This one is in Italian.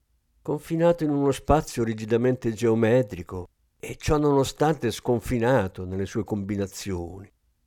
confinato in uno spazio rigidamente geometrico, e ciò nonostante sconfinato nelle sue combinazioni,